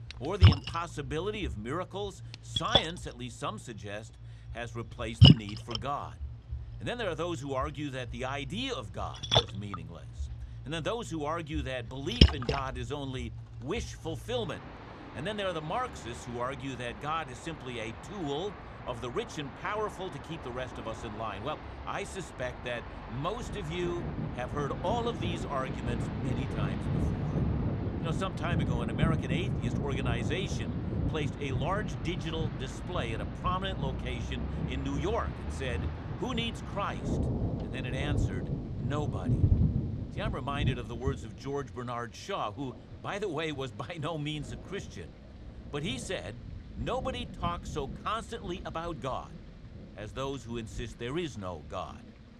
or the impossibility of miracles, science, at least some suggest, has replaced the need for God. And then there are those who argue that the idea of God is meaningless. And then those who argue that belief in God is only wish fulfillment. And then there are the Marxists who argue that God is simply a tool of the rich and powerful to keep the rest of us in line. Well, I suspect that most of you have heard all of these arguments many times before. You know, some time ago, an American atheist organization placed a large digital display at a prominent location in New York. It said, Who needs Christ? And then it answered, Nobody. See, I'm reminded of the words of George Bernard Shaw, who, by the way, was by no means a Christian. But he said, Nobody talks so constantly about God as those who insist there is no God.